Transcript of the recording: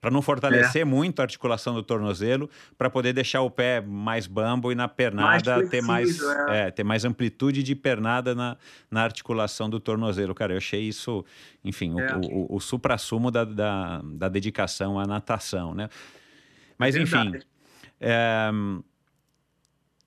não fortalecer é. muito a articulação do tornozelo, para poder deixar o pé mais bambo e na pernada mais flexível, ter, mais, é. É, ter mais amplitude de pernada na, na articulação do tornozelo. Cara, eu achei isso, enfim, é. o, o, o supra da, da, da dedicação à natação. né? Mas, é enfim, é,